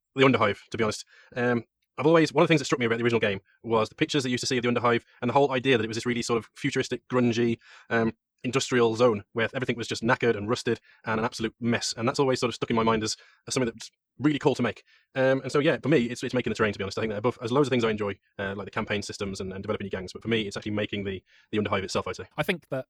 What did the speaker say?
the underhive. To be honest, um, I've always one of the things that struck me about the original game was the pictures that you used to see of the underhive and the whole idea that it was this really sort of futuristic, grungy, um, industrial zone where everything was just knackered and rusted and an absolute mess. And that's always sort of stuck in my mind as, as something that's really cool to make. Um and so yeah, for me it's it's making the terrain to be honest. I think that above as loads of things I enjoy uh, like the campaign systems and, and developing your gangs. But for me, it's actually making the, the underhive itself, I'd say. I think that,